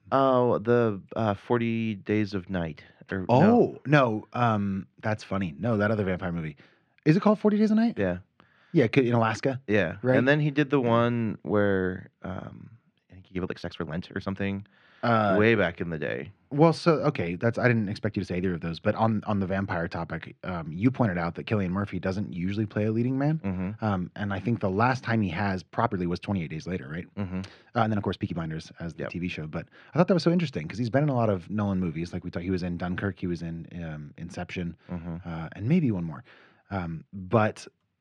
Oh, the uh, Forty Days of Night. Or, oh no, no um, that's funny. No, that other vampire movie. Is it called Forty Days of Night? Yeah, yeah, in Alaska. Yeah, right? And then he did the one where um, I think he gave up like sex for Lent or something. Uh, way back in the day. Well, so okay, that's I didn't expect you to say either of those, but on on the vampire topic, um, you pointed out that Killian Murphy doesn't usually play a leading man, mm-hmm. um, and I think the last time he has properly was Twenty Eight Days Later, right? Mm-hmm. Uh, and then of course Peaky Blinders as the yep. TV show, but I thought that was so interesting because he's been in a lot of Nolan movies, like we thought he was in Dunkirk, he was in um, Inception, mm-hmm. uh, and maybe one more, um, but.